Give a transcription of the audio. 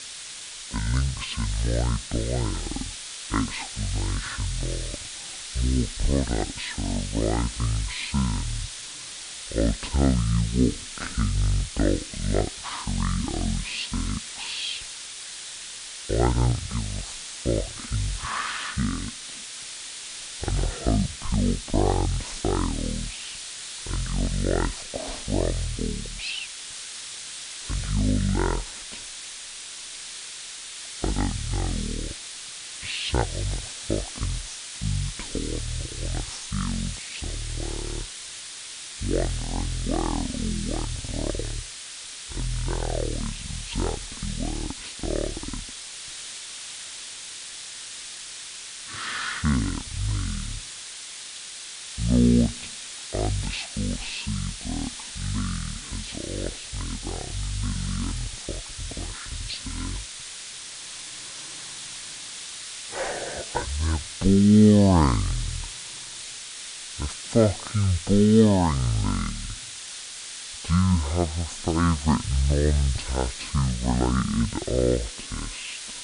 The links in my bio exclamation mark more products are arriving soon. I'll tell you what King dot luxury o six I don't give a fucking shit and I hope your brand fails and your life crumbles and you're left I don't know what sat on a fucking futon on a field somewhere, wondering where it all went wrong. And now is exactly where it started. Shit, me. Lord underscore Seabrook, Lee, has asked me about a million fucking questions here. And they're boring. They're fucking boring, Lee. Do you have a favourite non tattoo related artist?